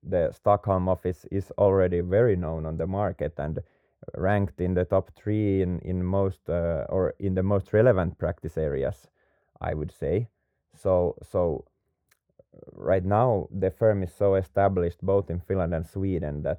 the Stockholm office is already very known on the market and ranked in the top 3 in in most uh, or in the most relevant practice areas i would say so so right now the firm is so established both in finland and sweden